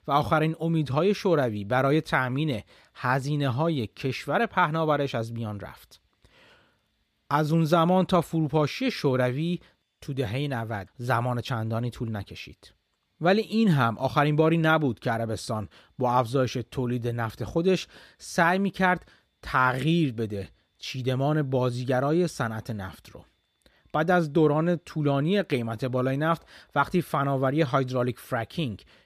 و آخرین امیدهای شوروی برای تأمین هزینه های کشور پهناورش از میان رفت از اون زمان تا فروپاشی شوروی تو دهه نود زمان چندانی طول نکشید ولی این هم آخرین باری نبود که عربستان با افزایش تولید نفت خودش سعی میکرد تغییر بده چیدمان بازیگرای صنعت نفت رو بعد از دوران طولانی قیمت بالای نفت وقتی فناوری هایدرالیک فرکینگ